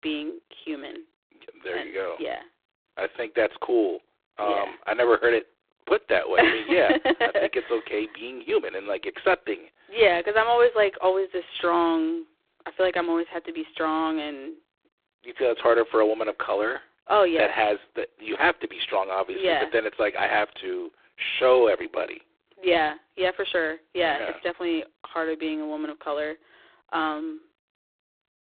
being human. There and, you go. Yeah. I think that's cool. Um yeah. I never heard it put that way, but yeah, I think it's okay being human and like accepting. Yeah, cuz I'm always like always this strong. I feel like I'm always had to be strong and you feel it's harder for a woman of color oh yeah that has that you have to be strong obviously yeah. but then it's like i have to show everybody yeah yeah for sure yeah, yeah. it's definitely harder being a woman of color um